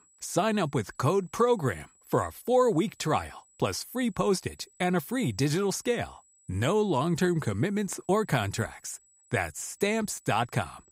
Sign up with Code Program for a four week trial, plus free postage and a free digital scale. No long term commitments or contracts. That's Stamps.com